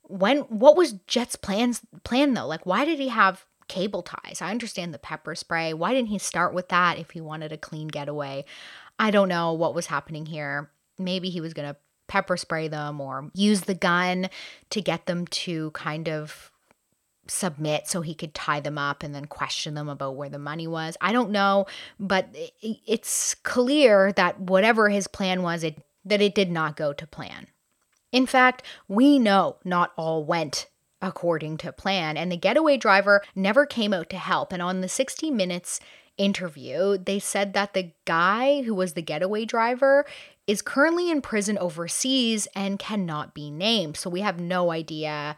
When what was Jet's plans plan though? Like, why did he have cable ties? I understand the pepper spray. Why didn't he start with that if he wanted a clean getaway? I don't know what was happening here. Maybe he was gonna pepper spray them or use the gun to get them to kind of submit so he could tie them up and then question them about where the money was. I don't know, but it's clear that whatever his plan was, it that it did not go to plan. In fact, we know not all went according to plan, and the getaway driver never came out to help. And on the 60 Minutes interview, they said that the guy who was the getaway driver is currently in prison overseas and cannot be named. So we have no idea